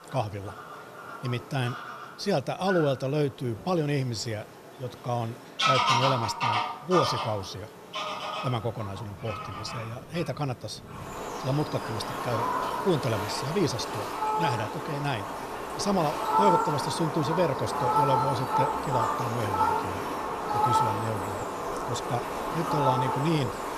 kahvilla. Nimittäin sieltä alueelta löytyy paljon ihmisiä, jotka on käyttänyt elämästään vuosikausia tämän kokonaisuuden pohtimiseen. ja Heitä kannattaisi sillä mutkattomasti käydä kuuntelemassa ja viisastua. Nähdään, että okei, näin. Ja samalla toivottavasti syntyy se verkosto, jolle voi sitten kilauttaa myöhemminkin ja, ja kysyä neuvoa, koska nyt ollaan niin, kuin niin,